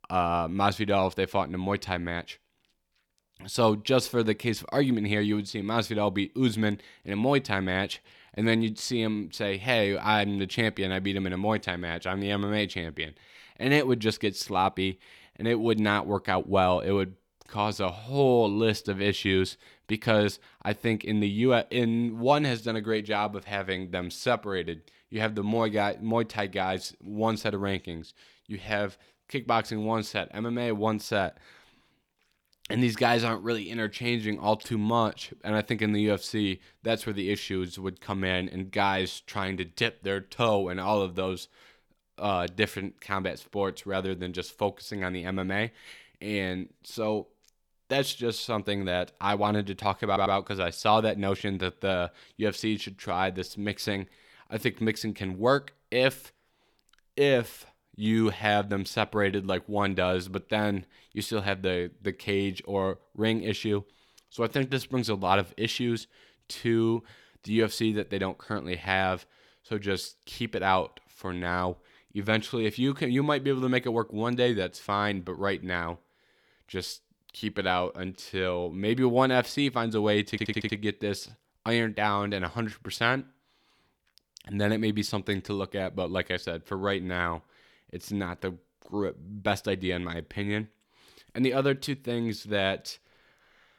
uh, Masvidal if they fought in a Muay Thai match. So just for the case of argument here you would see Masvidal beat Uzman in a Muay Thai match and then you'd see him say hey I'm the champion I beat him in a Muay Thai match I'm the MMA champion and it would just get sloppy and it would not work out well it would cause a whole list of issues because I think in the U in one has done a great job of having them separated you have the Muay, guy, Muay Thai guys one set of rankings you have kickboxing one set MMA one set and these guys aren't really interchanging all too much and i think in the ufc that's where the issues would come in and guys trying to dip their toe in all of those uh, different combat sports rather than just focusing on the mma and so that's just something that i wanted to talk about because i saw that notion that the ufc should try this mixing i think mixing can work if if you have them separated like one does but then you still have the the cage or ring issue. So I think this brings a lot of issues to the UFC that they don't currently have. So just keep it out for now. Eventually if you can you might be able to make it work one day, that's fine, but right now just keep it out until maybe ONE FC finds a way to get this ironed down and 100%. And then it may be something to look at, but like I said, for right now it's not the best idea, in my opinion. And the other two things that